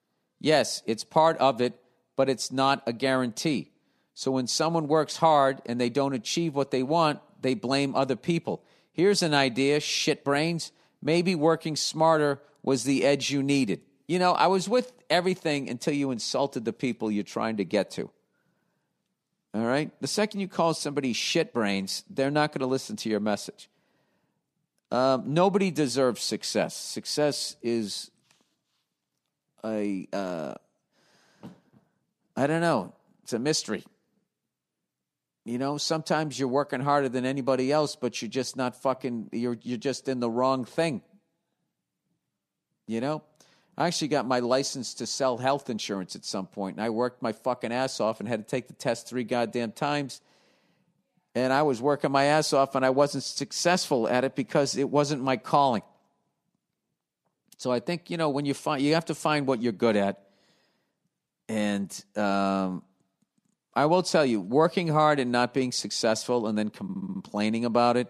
Yes, it's part of it, but it's not a guarantee. So when someone works hard and they don't achieve what they want, they blame other people. Here's an idea, shit brains. Maybe working smarter was the edge you needed. You know, I was with everything until you insulted the people you're trying to get to. All right? The second you call somebody shit brains, they're not going to listen to your message. Uh, nobody deserves success success is a, uh, i don't know it's a mystery you know sometimes you're working harder than anybody else but you're just not fucking you're, you're just in the wrong thing you know i actually got my license to sell health insurance at some point and i worked my fucking ass off and had to take the test three goddamn times and I was working my ass off, and I wasn't successful at it because it wasn't my calling. So I think you know when you find you have to find what you're good at. And um, I will tell you, working hard and not being successful, and then complaining about it,